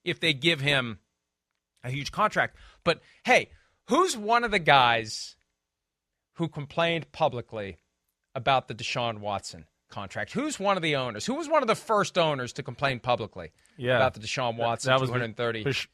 if they give him a huge contract. But hey, who's one of the guys who complained publicly about the Deshaun Watson contract? Who's one of the owners? Who was one of the first owners to complain publicly yeah. about the Deshaun Watson 230?